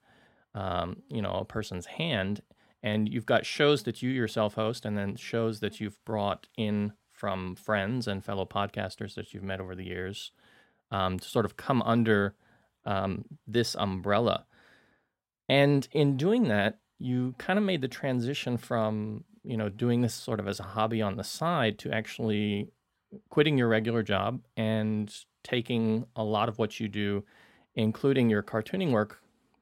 um, you know a person's hand and you've got shows that you yourself host and then shows that you've brought in from friends and fellow podcasters that you've met over the years um, to sort of come under um, this umbrella and in doing that, you kind of made the transition from you know doing this sort of as a hobby on the side to actually Quitting your regular job and taking a lot of what you do, including your cartooning work,